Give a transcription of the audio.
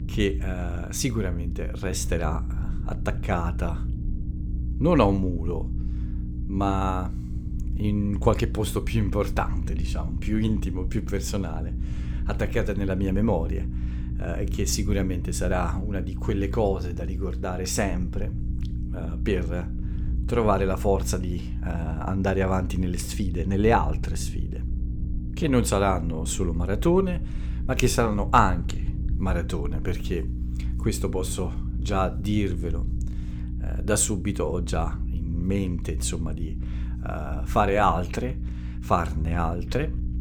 che uh, sicuramente resterà attaccata non a un muro, ma in qualche posto più importante, diciamo, più intimo, più personale, attaccata nella mia memoria. E eh, che sicuramente sarà una di quelle cose da ricordare sempre eh, per trovare la forza di eh, andare avanti nelle sfide, nelle altre sfide, che non saranno solo maratone, ma che saranno anche maratone, perché questo posso già dirvelo eh, da subito. Ho già in mente, insomma, di eh, fare altre, farne altre.